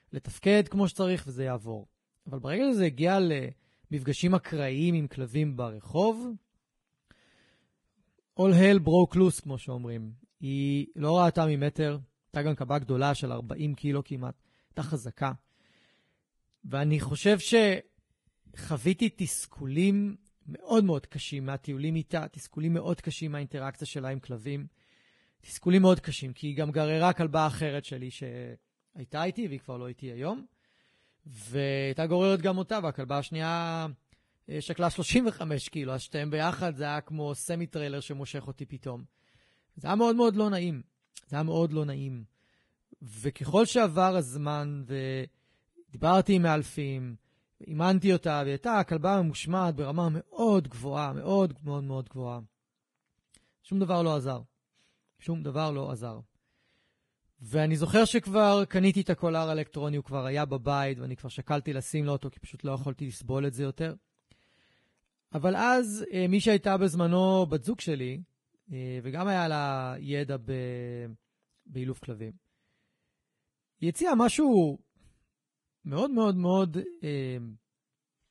לתפקד כמו שצריך, וזה יעבור. אבל ברגע שזה הגיע למפגשים אקראיים עם כלבים ברחוב, All hell broke loose, כמו שאומרים. היא לא ראתה ממטר, הייתה גם קבעה גדולה של 40 קילו כמעט, הייתה חזקה. ואני חושב שחוויתי תסכולים מאוד מאוד קשים מהטיולים איתה, תסכולים מאוד קשים מהאינטראקציה שלה עם כלבים, תסכולים מאוד קשים, כי היא גם גררה כלבה אחרת שלי, ש... הייתה איתי והיא כבר לא איתי היום, והייתה גוררת גם אותה, והכלבה השנייה שקלה 35 כאילו, אז שתיהן ביחד, זה היה כמו סמי-טריילר שמושך אותי פתאום. זה היה מאוד מאוד לא נעים. זה היה מאוד לא נעים. וככל שעבר הזמן ודיברתי עם האלפים, אימנתי אותה, והיא הייתה, הכלבה ממושמעת ברמה מאוד גבוהה, מאוד, מאוד מאוד מאוד גבוהה. שום דבר לא עזר. שום דבר לא עזר. ואני זוכר שכבר קניתי את הקולר האלקטרוני, הוא כבר היה בבית, ואני כבר שקלתי לשים לו אותו, כי פשוט לא יכולתי לסבול את זה יותר. אבל אז, מי שהייתה בזמנו בת זוג שלי, וגם היה לה ידע באילוף כלבים, היא הציעה משהו מאוד מאוד מאוד